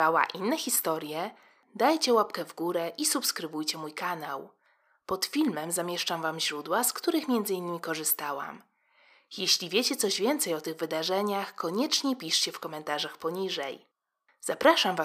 inne historie, dajcie łapkę w górę i subskrybujcie mój kanał. Pod filmem zamieszczam Wam źródła, z których między innymi korzystałam. Jeśli wiecie coś więcej o tych wydarzeniach, koniecznie piszcie w komentarzach poniżej. Zapraszam